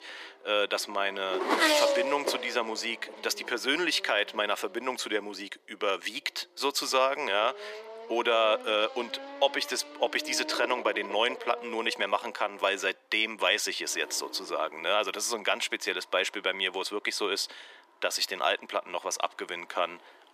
dass meine Verbindung zu dieser Musik dass die Persönlichkeit meiner Verbindung zu der Musik überwiegt sozusagen ja oder, äh, und ob ich, das, ob ich diese Trennung bei den neuen Platten nur nicht mehr machen kann, weil seitdem weiß ich es jetzt sozusagen. Ne? Also, das ist so ein ganz spezielles Beispiel bei mir, wo es wirklich so ist, dass ich den alten Platten noch was abgewinnen kann